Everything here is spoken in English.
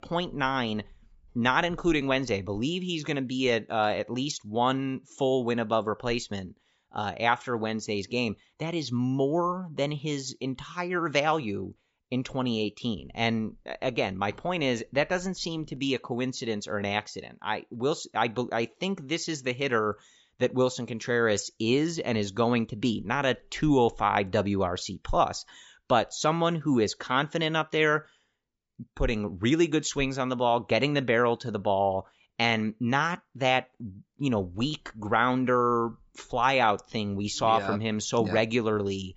not including Wednesday, I believe he's going to be at uh, at least one full win above replacement uh, after Wednesday's game. That is more than his entire value in 2018. And again, my point is that doesn't seem to be a coincidence or an accident. I will. I I think this is the hitter that Wilson Contreras is and is going to be not a 205 WRC plus, but someone who is confident up there. Putting really good swings on the ball, getting the barrel to the ball, and not that, you know, weak grounder flyout thing we saw yep, from him so yep. regularly